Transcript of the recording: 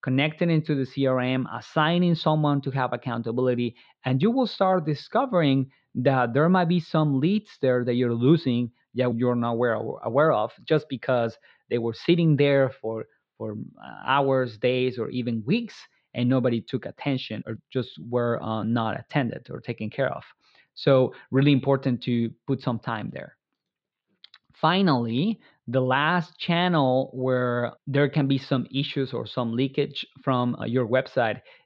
connecting into the crm assigning someone to have accountability and you will start discovering that there might be some leads there that you're losing that you're not aware of, aware of just because they were sitting there for for hours days or even weeks and nobody took attention or just were uh, not attended or taken care of so really important to put some time there finally the last channel where there can be some issues or some leakage from uh, your website